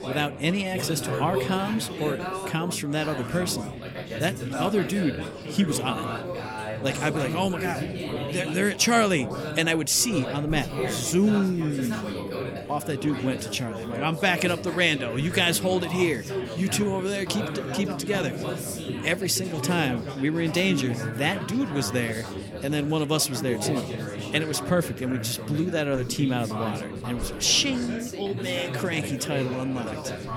without any access to our comms or comms from that other person, that other dude he was on it. Like uh-huh. I'd be like, oh my god, they're they're at Charlie, and I would see on the map, zoom off that dude went to Charlie. I'm like, I'm backing up the rando. You guys hold it here. You two over there, keep it, keep it together. Every single time we were in danger, that dude was there, and then one of us was there too. And it was perfect, and we just blew that other team out of the water. And it was shing, old man cranky title unlocked.